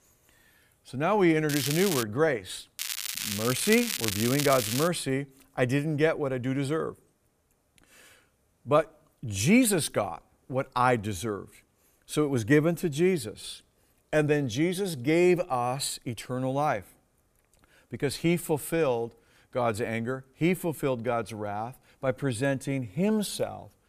So now we introduce a new word grace. Mercy, we're viewing God's mercy. I didn't get what I do deserve. But Jesus got. What I deserved. So it was given to Jesus. And then Jesus gave us eternal life because he fulfilled God's anger. He fulfilled God's wrath by presenting himself